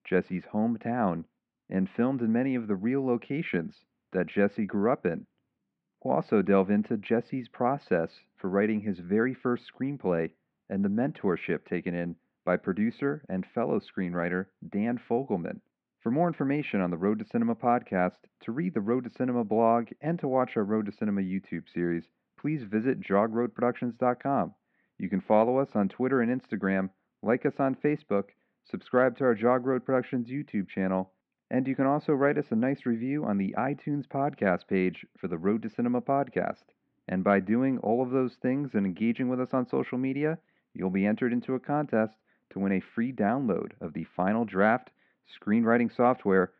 Jesse's hometown, and filmed in many of the real locations that Jesse grew up in. We'll also delve into Jesse's process for writing his very first screenplay and the mentorship taken in by producer and fellow screenwriter Dan Fogelman. For more information on the Road to Cinema podcast, to read the Road to Cinema blog, and to watch our Road to Cinema YouTube series, please visit JogRoadProductions.com. You can follow us on Twitter and Instagram, like us on Facebook, subscribe to our Jog Road Productions YouTube channel. And you can also write us a nice review on the iTunes podcast page for the Road to Cinema podcast. And by doing all of those things and engaging with us on social media, you'll be entered into a contest to win a free download of the Final Draft screenwriting software